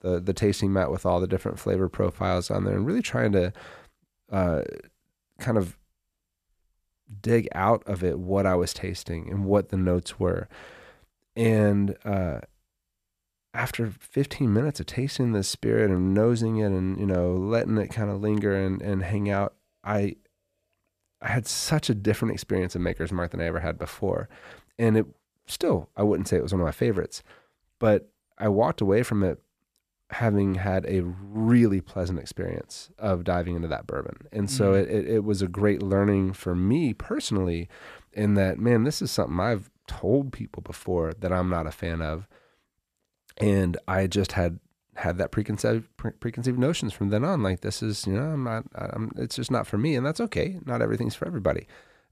the, the tasting mat with all the different flavor profiles on there, and really trying to uh, kind of dig out of it what I was tasting and what the notes were. And, uh, after 15 minutes of tasting the spirit and nosing it and, you know, letting it kind of linger and, and hang out, I, I had such a different experience of Maker's Mark than I ever had before. And it still, I wouldn't say it was one of my favorites, but I walked away from it having had a really pleasant experience of diving into that bourbon. And mm-hmm. so it, it, it was a great learning for me personally in that, man, this is something I've, told people before that i'm not a fan of and i just had had that preconceived pre- preconceived notions from then on like this is you know i'm not I'm, it's just not for me and that's okay not everything's for everybody